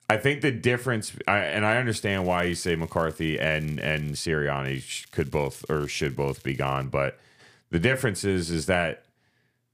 I think the difference, I, and I understand why you say McCarthy and, and Sirianni could both or should both be gone. But the difference is, is that